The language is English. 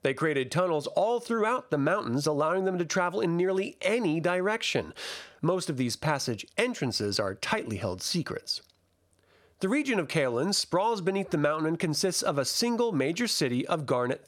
They created tunnels all throughout the mountains, allowing them to travel in nearly any direction. Most of these passage entrances are tightly held secrets. The region of Kaelin sprawls beneath the mountain and consists of a single major city of Garnet